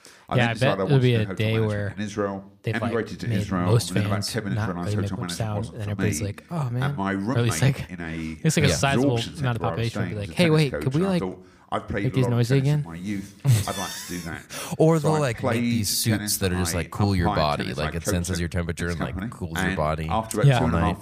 Yeah, I bet there will be a day where they've like made most fans not really make much sound, and then everybody's like, oh man, or at least like it looks like a yeah. sizable amount of the population would be like, hey, wait, could we like make these noisy again? Or they'll like make these suits that are just like cool your body, like it senses your temperature and like cools your body yeah. all night.